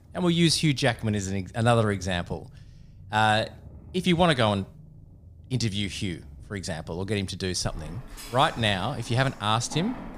And we'll use Hugh Jackman as an, another example. Uh, if you want to go and interview Hugh, for example, or get him to do something, right now, if you haven't asked him,